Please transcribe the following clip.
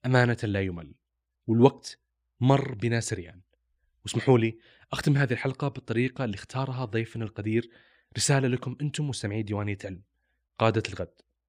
امانه لا يمل والوقت مر بنا سريعا يعني. واسمحوا لي اختم هذه الحلقه بالطريقه اللي اختارها ضيفنا القدير رسالة لكم أنتم مستمعي ديوانية علم قادة الغد